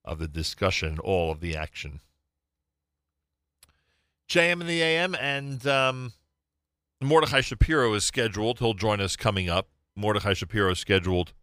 of the discussion, all of the action. J.M. and the A.M. and um, Mordecai Shapiro is scheduled. He'll join us coming up. Mordecai Shapiro is scheduled